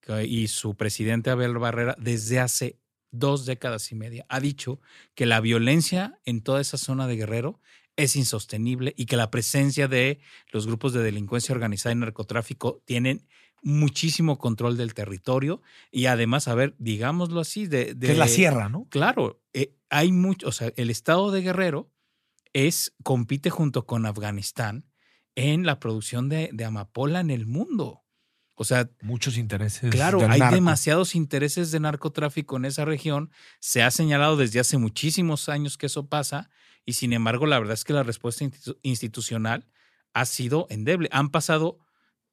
y su presidente Abel Barrera desde hace dos décadas y media, ha dicho que la violencia en toda esa zona de Guerrero es insostenible y que la presencia de los grupos de delincuencia organizada y narcotráfico tienen muchísimo control del territorio y además, a ver, digámoslo así, de, de que la sierra, ¿no? Claro, eh, hay mucho, o sea, el estado de Guerrero es, compite junto con Afganistán en la producción de, de amapola en el mundo. O sea, muchos intereses. Claro, hay narco. demasiados intereses de narcotráfico en esa región. Se ha señalado desde hace muchísimos años que eso pasa. Y sin embargo, la verdad es que la respuesta institu- institucional ha sido endeble. Han pasado